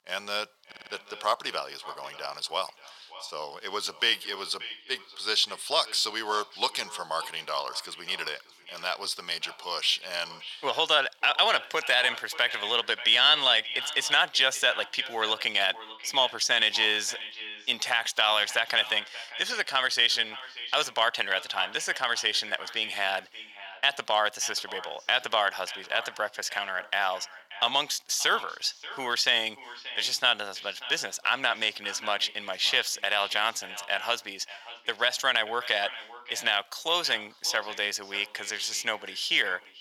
and the that the property values were going down as well. So it was a big it was a big position of flux. So we were looking for marketing dollars because we needed it, and that was the major push. And well, hold on, I, I want to put that in perspective a little bit beyond like it's it's not just that like people were looking at small percentages in tax dollars that kind of thing. This is a conversation. I was a bartender at the time. This is a conversation that was being had at the bar at the Sister Babel, at the bar at Husby's, at the breakfast counter, at Al's, amongst servers who were saying, "There's just not as much business. I'm not making as much in my shifts at Al Johnson's, at Husby's. The restaurant I work at is now closing several days a week because there's just nobody here.